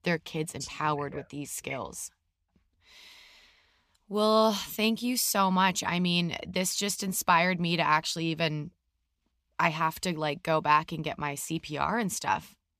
their kids empowered yeah. with these skills. Yeah. Well, thank you so much. I mean, this just inspired me to actually even, I have to like go back and get my CPR and stuff.